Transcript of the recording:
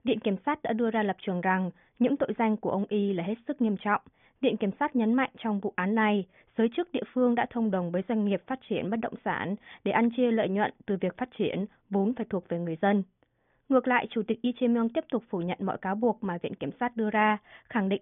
Viện Kiểm sát đã đưa ra lập trường rằng những tội danh của ông Y là hết sức nghiêm trọng, Viện Kiểm sát nhấn mạnh trong vụ án này, giới chức địa phương đã thông đồng với doanh nghiệp phát triển bất động sản để ăn chia lợi nhuận từ việc phát triển vốn phải thuộc về người dân. Ngược lại, Chủ tịch Y Mương tiếp tục phủ nhận mọi cáo buộc mà Viện Kiểm sát đưa ra, khẳng